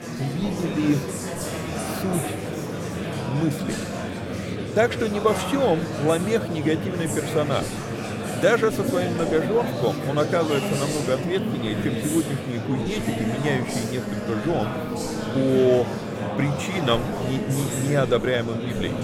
увидели суть мысли. Так что не во всем Ламех негативный персонаж. Даже со своим многоженством он оказывается намного ответственнее, чем сегодняшние кузнечики, меняющие несколько жен, по причинам не не не одобряемым Библией.